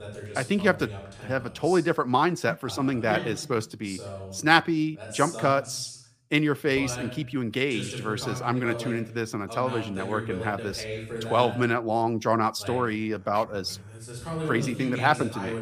I think you have to have a totally different mindset for something that is supposed to be snappy, jump cuts in your face, and keep you engaged. Versus, I'm going to tune into this on a television network and have this 12 minute long drawn out story about a crazy thing that happened to me.